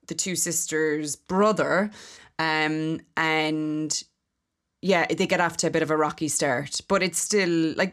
the two sisters brother um and yeah they get off to a bit of a rocky start but it's still